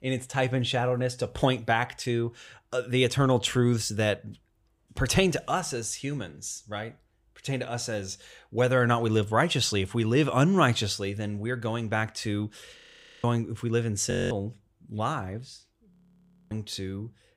in its type and shadowness to point back to uh, the eternal truths that pertain to us as humans, right? to us as whether or not we live righteously if we live unrighteously then we're going back to going if we live in sinful lives going to